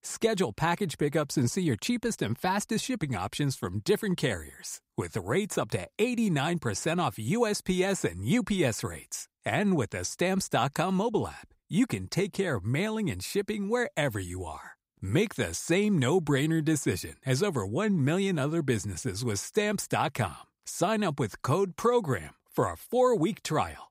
Schedule package pickups and see your cheapest and fastest shipping options from different carriers. With rates up to 89% off USPS and UPS rates. And with the Stamps.com mobile app, you can take care of mailing and shipping wherever you are. Make the same no brainer decision as over 1 million other businesses with Stamps.com. Sign up with Code PROGRAM for a four week trial,